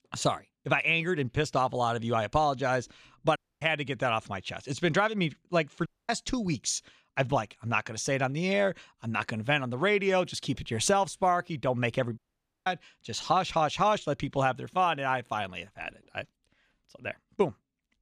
Sorry. If I angered and pissed off a lot of you, I apologize. But had to get that off my chest. It's been driving me like for last two weeks. I'm like, I'm not gonna say it on the air. I'm not gonna vent on the radio. Just keep it to yourself, Sparky. Don't make everybody mad. Just hush, hush, hush. Let people have their fun. And I finally have had it. I, so there, boom.